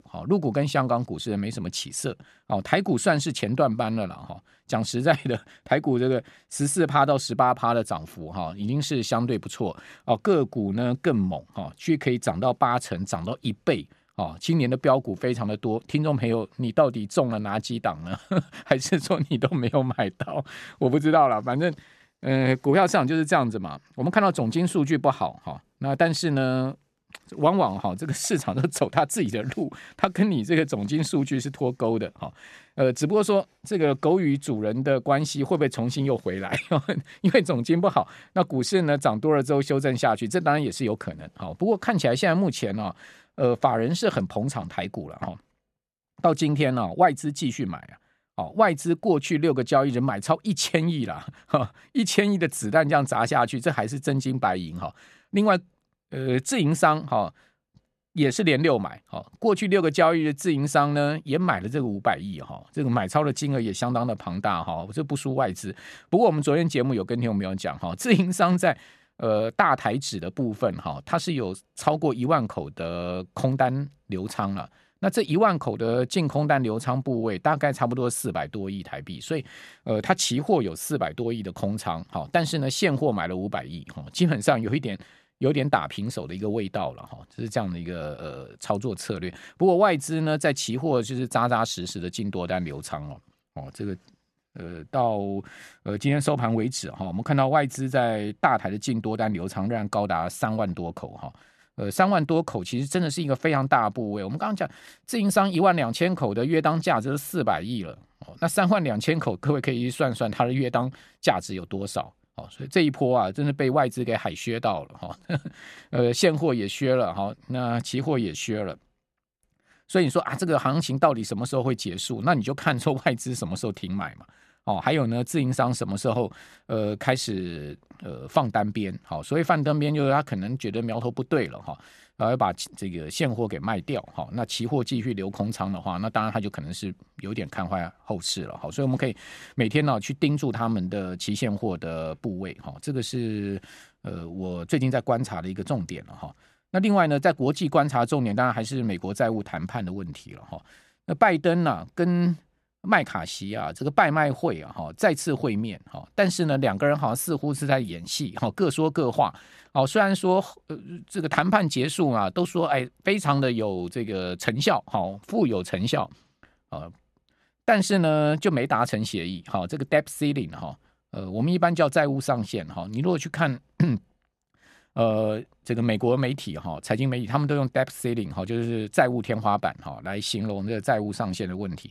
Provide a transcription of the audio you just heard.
哈，股跟香港股市没什么起色哦。台股算是前段班的了哈。讲实在的，台股这个十四趴到十八趴的涨幅哈，已经是相对不错哦。个股呢更猛哈，卻可以涨到八成，涨到一倍哦。今年的标股非常的多，听众朋友，你到底中了哪几档呢？还是说你都没有买到？我不知道了，反正。呃、嗯，股票市场就是这样子嘛，我们看到总金数据不好哈、哦，那但是呢，往往哈、哦、这个市场都走它自己的路，它跟你这个总金数据是脱钩的哈、哦。呃，只不过说这个狗与主人的关系会不会重新又回来、哦？因为总金不好，那股市呢涨多了之后修正下去，这当然也是有可能。好、哦，不过看起来现在目前呢、哦，呃，法人是很捧场台股了哈、哦。到今天呢、哦，外资继续买啊。哦，外资过去六个交易日买超一千亿了，哈，一千亿的子弹这样砸下去，这还是真金白银哈。另外，呃，自营商哈、哦、也是连六买，哈、哦，过去六个交易的自营商呢也买了这个五百亿哈，这个买超的金额也相当的庞大哈，这、哦、不输外资。不过我们昨天节目有跟听众朋友讲哈，自营商在呃大台指的部分哈、哦，它是有超过一万口的空单流仓了。那这一万口的净空单流仓部位大概差不多四百多亿台币，所以，呃，它期货有四百多亿的空仓，哈，但是呢，现货买了五百亿，哈，基本上有一点有一点打平手的一个味道了，哈，这是这样的一个呃操作策略。不过外资呢，在期货就是扎扎实实的进多单流仓哦，哦，这个呃，到呃今天收盘为止，哈，我们看到外资在大台的进多单流仓仍然高达三万多口，哈。呃，三万多口其实真的是一个非常大的部位。我们刚刚讲，自营商一万两千口的月当价值是四百亿了。哦、那三万两千口，各位可以算算它的月当价值有多少？哦，所以这一波啊，真的被外资给海削到了哈、哦。呃，现货也削了哈、哦，那期货也削了。所以你说啊，这个行情到底什么时候会结束？那你就看说外资什么时候停买嘛。哦，还有呢，自营商什么时候呃开始呃放单边？好、哦，所以放单边就是他可能觉得苗头不对了哈、哦，然后把这个现货给卖掉哈、哦。那期货继续留空仓的话，那当然他就可能是有点看坏后市了。哈、哦，所以我们可以每天呢、哦、去盯住他们的期现货的部位哈、哦。这个是呃我最近在观察的一个重点了哈、哦。那另外呢，在国际观察重点，当然还是美国债务谈判的问题了哈、哦。那拜登呢、啊、跟麦卡锡啊，这个拜麦会啊，哈，再次会面哈，但是呢，两个人好像似乎是在演戏哈，各说各话哦。虽然说呃，这个谈判结束啊，都说哎，非常的有这个成效，哈、哦，富有成效啊、呃，但是呢，就没达成协议。哈、哦，这个 debt ceiling 哈、哦，呃，我们一般叫债务上限哈、哦。你如果去看，呃，这个美国媒体哈、哦，财经媒体他们都用 debt ceiling 哈、哦，就是债务天花板哈、哦，来形容这个债务上限的问题